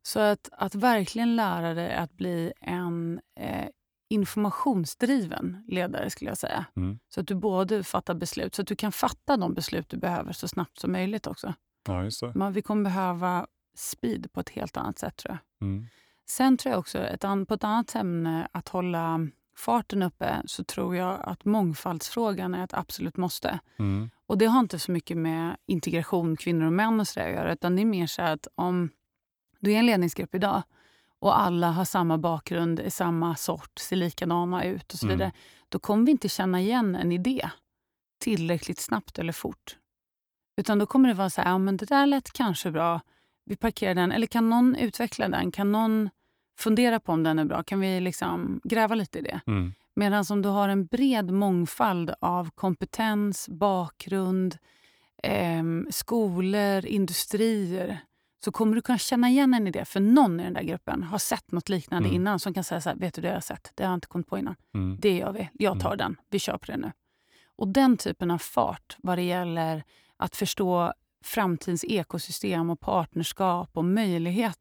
Så att, att verkligen lära dig att bli en eh, informationsdriven ledare skulle jag säga. Mm. Så att du både fattar beslut, så att du kan fatta de beslut du behöver så snabbt som möjligt också. Ja, just så. Men vi kommer behöva speed på ett helt annat sätt tror jag. Mm. Sen tror jag också, ett, på ett annat ämne, att hålla farten uppe, så tror jag att mångfaldsfrågan är ett absolut måste. Mm. Och Det har inte så mycket med integration kvinnor och män och att göra, utan det är mer så att om du är en ledningsgrupp idag och alla har samma bakgrund, är samma sort, ser likadana ut och så vidare. Mm. Då kommer vi inte känna igen en idé tillräckligt snabbt eller fort. Utan då kommer det vara så här, ja, men det där lät kanske bra. Vi parkerar den. Eller kan någon utveckla den? Kan någon fundera på om den är bra? Kan vi liksom gräva lite i det? Mm. Medan om du har en bred mångfald av kompetens, bakgrund, eh, skolor, industrier, så kommer du kunna känna igen en idé, för någon i den där gruppen har sett något liknande mm. innan som kan säga så här, Vet du, det har jag sett. Det har jag inte kommit på innan. Mm. Det gör vi. Jag tar mm. den. Vi kör på det nu. Och den typen av fart vad det gäller att förstå framtidens ekosystem och partnerskap och